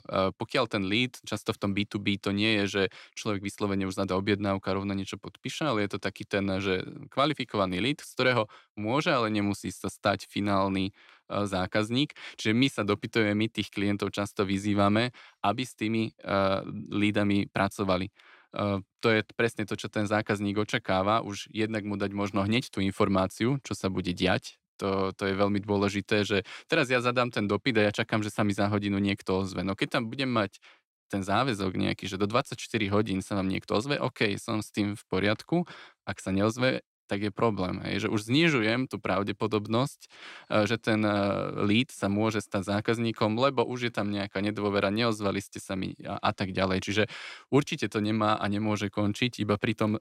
Uh, pokiaľ ten lead, často v tom B2B to nie je, že človek vyslovene už dá objednávku a rovno niečo podpíše, ale je to taký ten, že kvalifikovaný lead, z ktorého môže, ale nemusí sa stať finálny uh, zákazník. Čiže my sa dopytujeme, my tých klientov často vyzývame, aby s tými uh, leadami pracovali to je presne to, čo ten zákazník očakáva, už jednak mu dať možno hneď tú informáciu, čo sa bude diať. To, to je veľmi dôležité, že teraz ja zadám ten dopyt a ja čakám, že sa mi za hodinu niekto ozve. No keď tam budem mať ten záväzok nejaký, že do 24 hodín sa nám niekto ozve, OK, som s tým v poriadku, ak sa neozve, tak je problém. Je, že už znižujem tú pravdepodobnosť, že ten lead sa môže stať zákazníkom, lebo už je tam nejaká nedôvera, neozvali ste sa mi a tak ďalej. Čiže určite to nemá a nemôže končiť iba pri tom